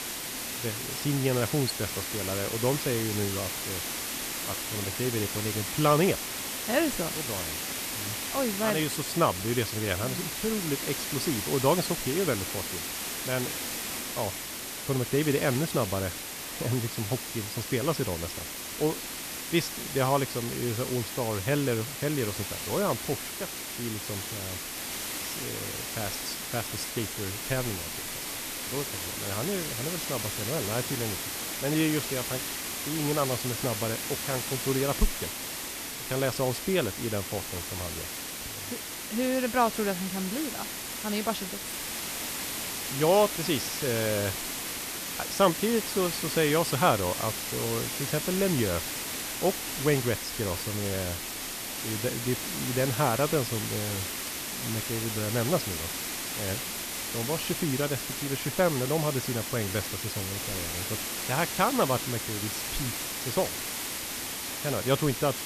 Sin generations bästa spelare och de säger ju nu att, att Conor McDavid är på en egen planet! Är det så? Så bra igen. han! Mm. Han är det? ju så snabb, det är ju det som är grejen. Han är så otroligt explosiv och dagens hockey är ju väldigt fartfylld men ja, Conor McDavid är ännu snabbare ja. än liksom, hockeyn som spelas idag nästan. Och visst, det har liksom, All Star-helger och, och sånt där. Då har ju han torskat i liksom sån här här fast, Fastest Skater-tävlingar till exempel. Och då tänker man, men han är, han är väl snabbast i NHL? Nej, tydligen inte. Men det är just det att han, det är ingen annan som är snabbare och kan kontrollera pucken. Och kan läsa av spelet i den farten som han gör. Hur, hur bra tror du att han kan bli då? Han är ju bara 26. Ja, precis eh, Samtidigt så, så säger jag så här då att till exempel Lemieux och Wayne Gretzky då som ju är i det det den häraden som eh, McDavid börjar nämnas nu då eh, De var 24 respektive 25 när de hade sina poäng bästa säsongen i karriären Så att det här kan ha varit McDavids peak-säsong kan ha varit. Jag tror inte att